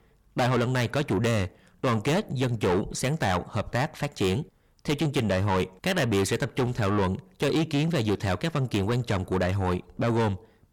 Đại hội lần này có chủ đề đoàn kết, dân chủ, sáng tạo, hợp tác, phát triển. Theo chương trình đại hội, các đại biểu sẽ tập trung thảo luận cho ý kiến và dự thảo các văn kiện quan trọng của đại hội, bao gồm